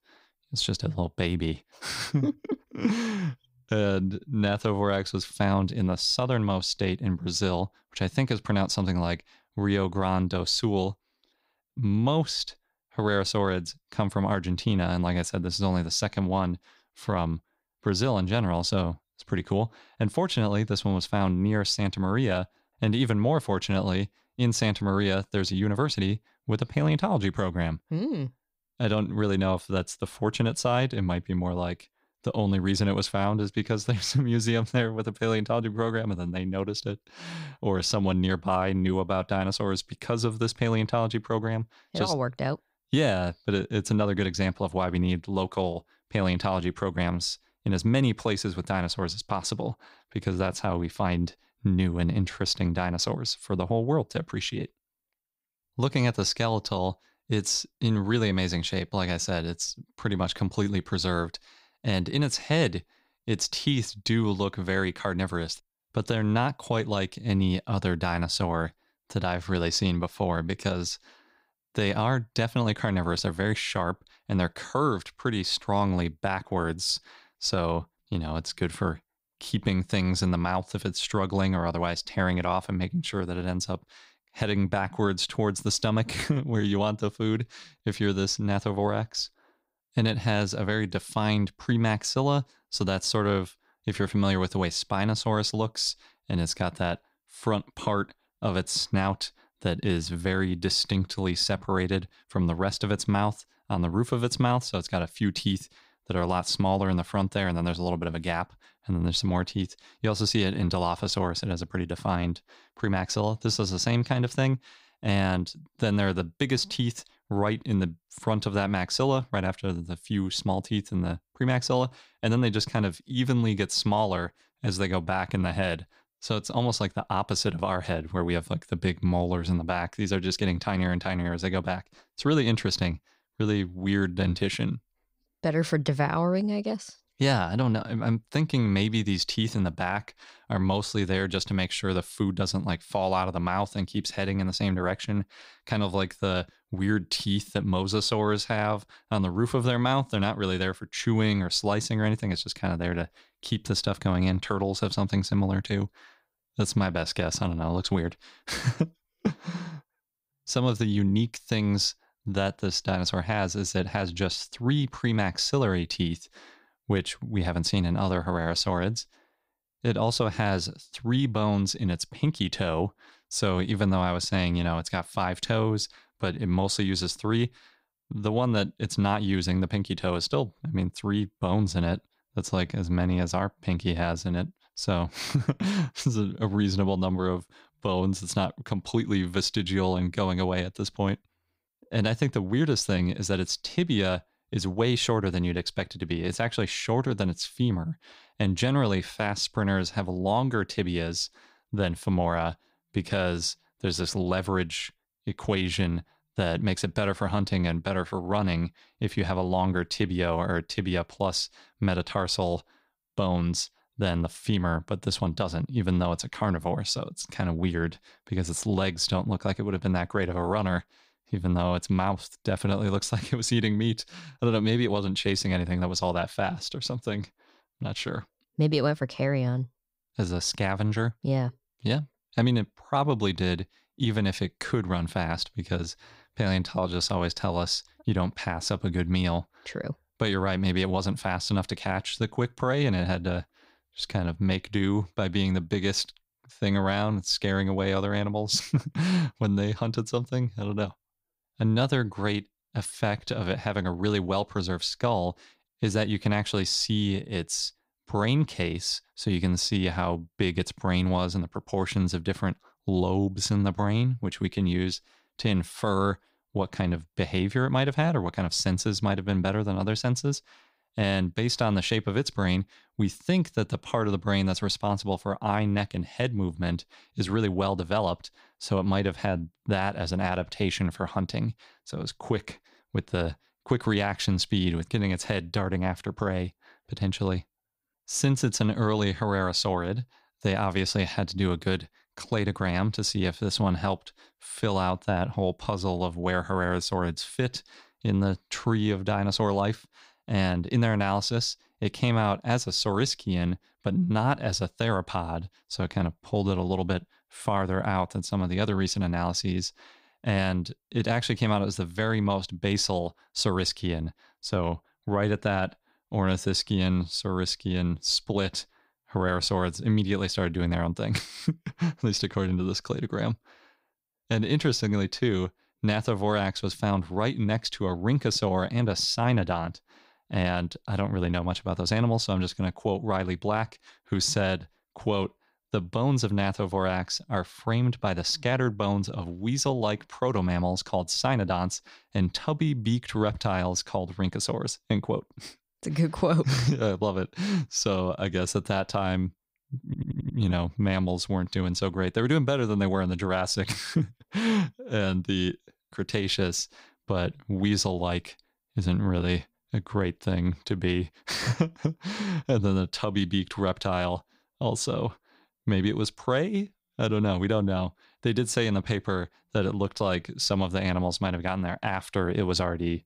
It's just a little baby. and Nathovorax was found in the southernmost state in Brazil, which I think is pronounced something like Rio Grande do Sul. Most. Herrerasaurids come from Argentina, and like I said, this is only the second one from Brazil in general, so it's pretty cool. And fortunately, this one was found near Santa Maria, and even more fortunately, in Santa Maria there's a university with a paleontology program. Mm. I don't really know if that's the fortunate side. It might be more like the only reason it was found is because there's a museum there with a paleontology program, and then they noticed it, or someone nearby knew about dinosaurs because of this paleontology program. It Just all worked out. Yeah, but it's another good example of why we need local paleontology programs in as many places with dinosaurs as possible, because that's how we find new and interesting dinosaurs for the whole world to appreciate. Looking at the skeletal, it's in really amazing shape. Like I said, it's pretty much completely preserved. And in its head, its teeth do look very carnivorous, but they're not quite like any other dinosaur that I've really seen before, because they are definitely carnivorous they're very sharp and they're curved pretty strongly backwards so you know it's good for keeping things in the mouth if it's struggling or otherwise tearing it off and making sure that it ends up heading backwards towards the stomach where you want the food if you're this nathovorex and it has a very defined premaxilla so that's sort of if you're familiar with the way spinosaurus looks and it's got that front part of its snout that is very distinctly separated from the rest of its mouth on the roof of its mouth. So it's got a few teeth that are a lot smaller in the front there, and then there's a little bit of a gap, and then there's some more teeth. You also see it in Dilophosaurus, it has a pretty defined premaxilla. This is the same kind of thing. And then there are the biggest teeth right in the front of that maxilla, right after the few small teeth in the premaxilla. And then they just kind of evenly get smaller as they go back in the head. So, it's almost like the opposite of our head, where we have like the big molars in the back. These are just getting tinier and tinier as they go back. It's really interesting, really weird dentition. Better for devouring, I guess yeah i don't know i'm thinking maybe these teeth in the back are mostly there just to make sure the food doesn't like fall out of the mouth and keeps heading in the same direction kind of like the weird teeth that mosasaurs have on the roof of their mouth they're not really there for chewing or slicing or anything it's just kind of there to keep the stuff going in turtles have something similar too that's my best guess i don't know it looks weird some of the unique things that this dinosaur has is it has just three premaxillary teeth which we haven't seen in other Hererosaurids. It also has three bones in its pinky toe. So even though I was saying, you know, it's got five toes, but it mostly uses three, the one that it's not using, the pinky toe, is still, I mean, three bones in it. That's like as many as our pinky has in it. So it's a reasonable number of bones. It's not completely vestigial and going away at this point. And I think the weirdest thing is that its tibia is way shorter than you'd expect it to be it's actually shorter than its femur and generally fast sprinters have longer tibias than femora because there's this leverage equation that makes it better for hunting and better for running if you have a longer tibia or tibia plus metatarsal bones than the femur but this one doesn't even though it's a carnivore so it's kind of weird because its legs don't look like it would have been that great of a runner even though its mouth definitely looks like it was eating meat. I don't know. Maybe it wasn't chasing anything that was all that fast or something. I'm not sure. Maybe it went for carry-on. As a scavenger? Yeah. Yeah. I mean, it probably did, even if it could run fast, because paleontologists always tell us you don't pass up a good meal. True. But you're right. Maybe it wasn't fast enough to catch the quick prey, and it had to just kind of make do by being the biggest thing around, scaring away other animals when they hunted something. I don't know. Another great effect of it having a really well preserved skull is that you can actually see its brain case. So you can see how big its brain was and the proportions of different lobes in the brain, which we can use to infer what kind of behavior it might have had or what kind of senses might have been better than other senses. And based on the shape of its brain, we think that the part of the brain that's responsible for eye, neck, and head movement is really well developed. So it might have had that as an adaptation for hunting. So it was quick with the quick reaction speed, with getting its head darting after prey potentially. Since it's an early herrerasaurid, they obviously had to do a good cladogram to see if this one helped fill out that whole puzzle of where herrerasaurids fit in the tree of dinosaur life. And in their analysis, it came out as a saurischian, but not as a theropod. So it kind of pulled it a little bit farther out than some of the other recent analyses. And it actually came out as the very most basal saurischian. So right at that ornithischian saurischian split, herrerasaurids immediately started doing their own thing, at least according to this cladogram. And interestingly too, nathavorax was found right next to a rinkasaur and a cynodont. And I don't really know much about those animals, so I'm just gonna quote Riley Black, who said, quote, the bones of Nathovorax are framed by the scattered bones of weasel-like proto-mammals called cynodonts and tubby beaked reptiles called rhinchosaurs, end quote. It's a good quote. I love it. So I guess at that time, you know, mammals weren't doing so great. They were doing better than they were in the Jurassic and the Cretaceous, but weasel-like isn't really a great thing to be and then a the tubby-beaked reptile also maybe it was prey i don't know we don't know they did say in the paper that it looked like some of the animals might have gotten there after it was already